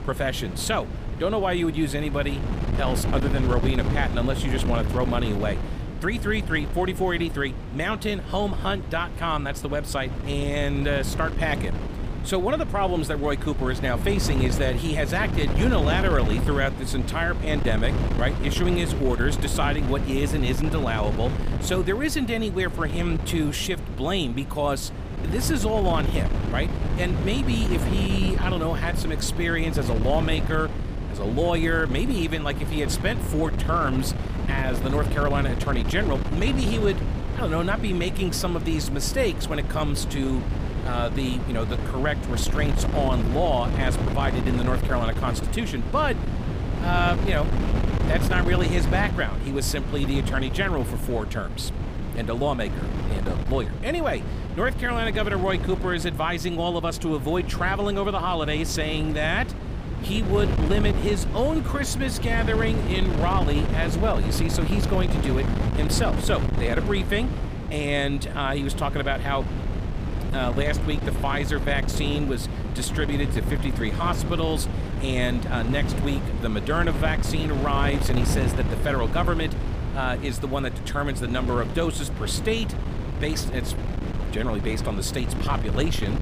professions. So I don't know why you would use anybody else other than Rowena Patton unless you just want to throw money away. 333 4483 mountainhomehunt.com, that's the website, and uh, start packing. So, one of the problems that Roy Cooper is now facing is that he has acted unilaterally throughout this entire pandemic, right? Issuing his orders, deciding what is and isn't allowable. So, there isn't anywhere for him to shift blame because this is all on him, right? And maybe if he, I don't know, had some experience as a lawmaker, as a lawyer, maybe even like if he had spent four terms as the North Carolina Attorney General, maybe he would, I don't know, not be making some of these mistakes when it comes to. Uh, the you know the correct restraints on law as provided in the North Carolina Constitution but uh you know that's not really his background he was simply the attorney general for four terms and a lawmaker and a lawyer anyway North Carolina Governor Roy Cooper is advising all of us to avoid traveling over the holidays saying that he would limit his own Christmas gathering in Raleigh as well you see so he's going to do it himself so they had a briefing and uh, he was talking about how uh, last week, the Pfizer vaccine was distributed to 53 hospitals. And uh, next week, the Moderna vaccine arrives. And he says that the federal government uh, is the one that determines the number of doses per state, based, it's generally based on the state's population.